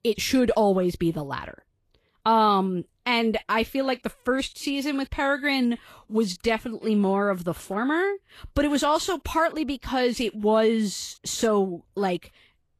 it should always be the latter. Um, and I feel like the first season with Peregrine was definitely more of the former, but it was also partly because it was so like